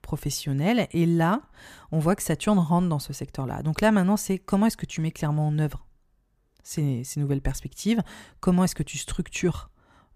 professionnels. Et là, on voit que Saturne rentre dans ce secteur-là. Donc là, maintenant, c'est comment est-ce que tu mets clairement en œuvre ces, ces nouvelles perspectives Comment est-ce que tu structures